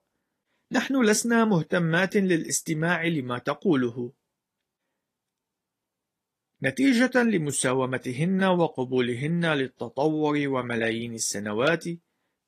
نحن لسنا مهتمات للاستماع لما تقوله. نتيجه لمساومتهن وقبولهن للتطور وملايين السنوات